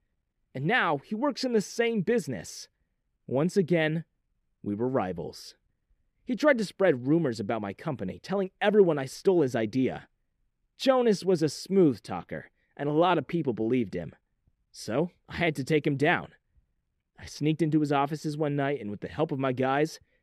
And now he works in the same business. Once again, we were rivals. He tried to spread rumors about my company, telling everyone I stole his idea. Jonas was a smooth talker, and a lot of people believed him. So, I had to take him down. I sneaked into his offices one night, and with the help of my guys,